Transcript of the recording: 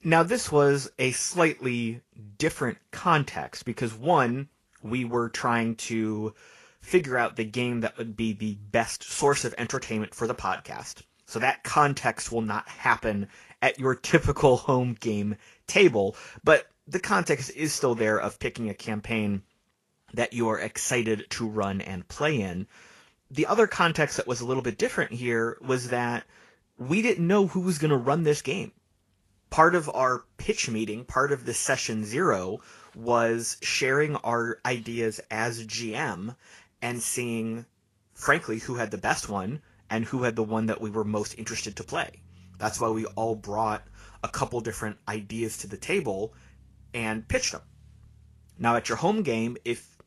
Now, this was a slightly different context because one, we were trying to figure out the game that would be the best source of entertainment for the podcast. So that context will not happen at your typical home game table, but the context is still there of picking a campaign that you are excited to run and play in. The other context that was a little bit different here was that. We didn't know who was going to run this game. Part of our pitch meeting, part of the session zero, was sharing our ideas as GM and seeing, frankly, who had the best one and who had the one that we were most interested to play. That's why we all brought a couple different ideas to the table and pitched them. Now, at your home game, if,